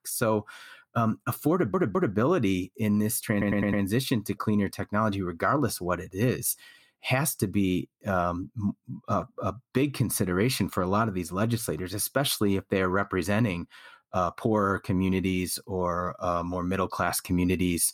so um, affordability in this transition to cleaner technology regardless what it is has to be um, a, a big consideration for a lot of these legislators especially if they're representing uh, poorer communities or uh, more middle class communities